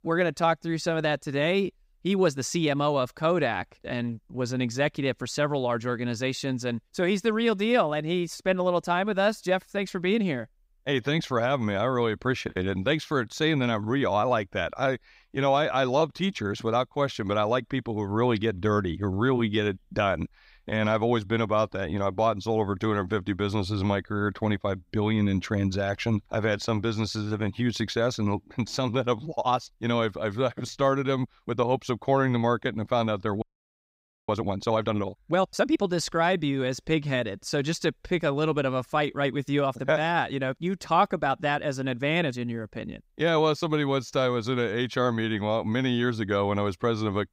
we're going to talk through some of that today he was the CMO of Kodak and was an executive for several large organizations and so he's the real deal and he spent a little time with us. Jeff, thanks for being here. Hey, thanks for having me. I really appreciate it. And thanks for saying that I'm real. I like that. I you know, I, I love teachers without question, but I like people who really get dirty, who really get it done. And I've always been about that. You know, I bought and sold over 250 businesses in my career, 25 billion in transaction. I've had some businesses that have been huge success and, and some that have lost. You know, I've, I've, I've started them with the hopes of cornering the market and I found out there wasn't one. So I've done it all well some people describe you as pigheaded so just to pick a little bit of a fight right with you off the bat you know you talk about that as an advantage in your opinion yeah well somebody once i was in an hr meeting well, many years ago when i was president of a